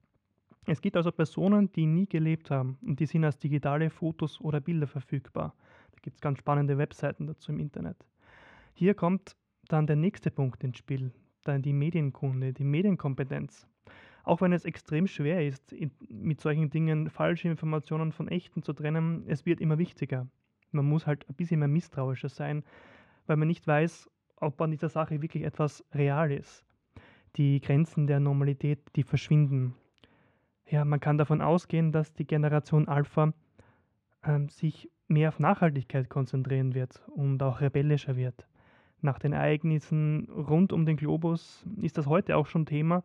Es gibt also Personen, die nie gelebt haben und die sind als digitale Fotos oder Bilder verfügbar. Da gibt es ganz spannende Webseiten dazu im Internet. Hier kommt dann der nächste Punkt ins Spiel, dann die Medienkunde, die Medienkompetenz. Auch wenn es extrem schwer ist, mit solchen Dingen falsche Informationen von echten zu trennen, es wird immer wichtiger. Man muss halt ein bisschen mehr misstrauischer sein, weil man nicht weiß, ob an dieser Sache wirklich etwas real ist. Die Grenzen der Normalität, die verschwinden. Ja, man kann davon ausgehen, dass die Generation Alpha ähm, sich mehr auf Nachhaltigkeit konzentrieren wird und auch rebellischer wird. Nach den Ereignissen rund um den Globus ist das heute auch schon Thema,